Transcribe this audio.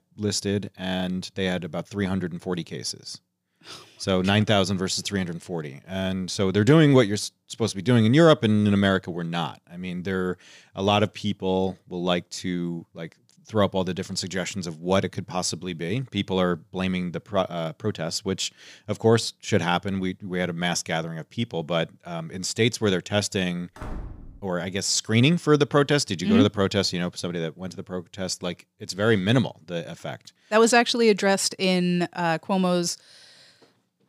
listed, and they had about 340 cases. Oh, so 9,000 versus 340, and so they're doing what you're supposed to be doing in Europe and in America. We're not. I mean, there. A lot of people will like to like throw up all the different suggestions of what it could possibly be. People are blaming the pro- uh, protests, which of course should happen. We, we had a mass gathering of people, but um, in states where they're testing or I guess screening for the protest? Did you mm-hmm. go to the protest? You know, somebody that went to the protest, like it's very minimal, the effect. That was actually addressed in uh, Cuomo's uh,